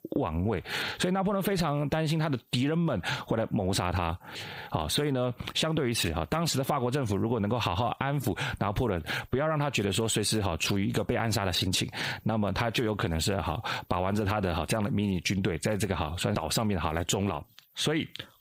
王位，所以拿破仑非常担心他的敌人们会来谋杀他。好，所以呢，相对于此，哈，当时的法国政府如果能够好好安抚拿破仑，不要让他觉得说随时好处于一个被暗杀的心情，那么他就有可能是好把玩着他的好这样的迷你军队在这个好算岛上面好来终老。所以。